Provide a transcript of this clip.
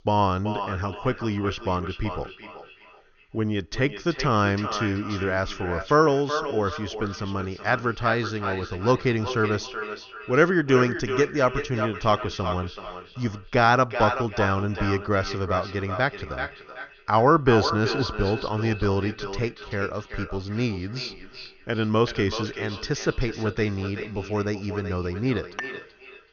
and how quickly you respond to people. When you take the time to either ask for referrals or if you spend some money advertising or with a locating service, whatever you're doing to get the opportunity to talk with someone. You've got to buckle down and be aggressive about getting back to them. Our business is built on the ability to take care of people's needs and, in most cases, anticipate what they need before they even know they need it.